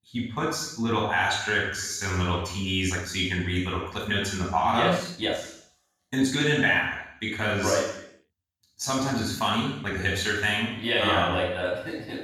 he puts little asterisks and little Ts, like so you can read little cliff notes in the bottom. Yes. Yes. And it's good and bad because. Right sometimes it's funny like the hipster thing yeah yeah um, I like that